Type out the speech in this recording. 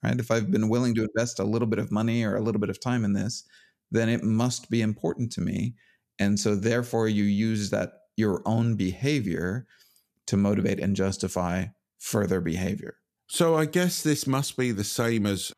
right? If I've been willing to invest a little bit of money or a little bit of time in this, then it must be important to me. And so, therefore, you use that your own behavior. To motivate and justify further behavior. So I guess this must be the same as